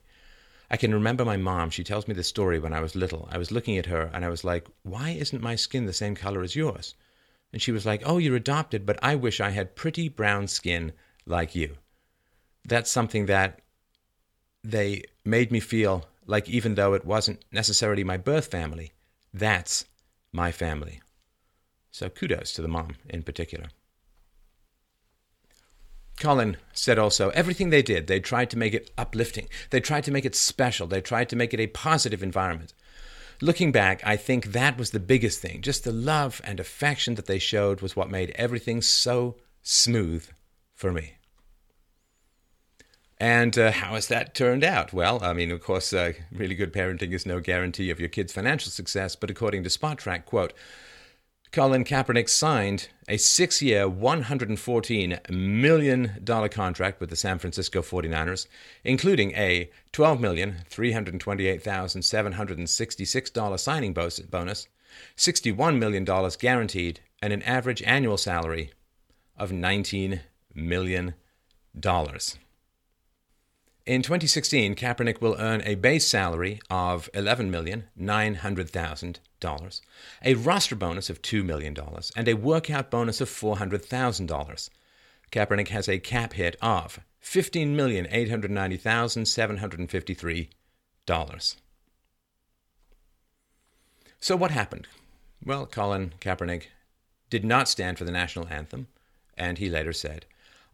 I can remember my mom. She tells me this story when I was little. I was looking at her and I was like, Why isn't my skin the same color as yours? And she was like, Oh, you're adopted, but I wish I had pretty brown skin like you. That's something that they made me feel like, even though it wasn't necessarily my birth family, that's my family. So kudos to the mom in particular. Colin said also, everything they did, they tried to make it uplifting. They tried to make it special. They tried to make it a positive environment. Looking back, I think that was the biggest thing. Just the love and affection that they showed was what made everything so smooth for me. And uh, how has that turned out? Well, I mean, of course, uh, really good parenting is no guarantee of your kids' financial success, but according to Spot quote, Colin Kaepernick signed a six year, $114 million contract with the San Francisco 49ers, including a $12,328,766 signing bonus, $61 million guaranteed, and an average annual salary of $19 million. In 2016, Kaepernick will earn a base salary of $11,900,000. A roster bonus of $2 million, and a workout bonus of $400,000. Kaepernick has a cap hit of $15,890,753. So, what happened? Well, Colin Kaepernick did not stand for the national anthem, and he later said,